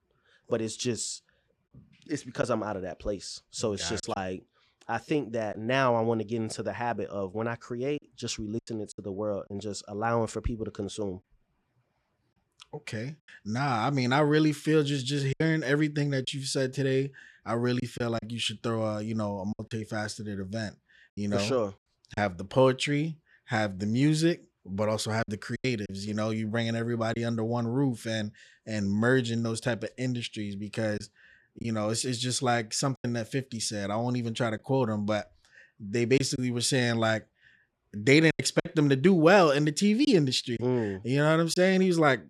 but it's just it's because i'm out of that place so it's gotcha. just like i think that now i want to get into the habit of when i create just releasing it to the world and just allowing for people to consume okay nah i mean i really feel just just hearing everything that you've said today i really feel like you should throw a you know a multifaceted event you know for sure. have the poetry have the music but also have the creatives you know you're bringing everybody under one roof and and merging those type of industries because you know it's it's just like something that 50 said i won't even try to quote him but they basically were saying like they didn't expect him to do well in the tv industry mm. you know what i'm saying he was like